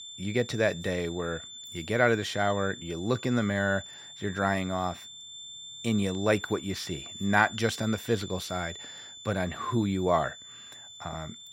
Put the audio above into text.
you get to that day where you get out of the shower, you look in the mirror, you're drying off, and you like what you see, not just on the physical side, but on who you are.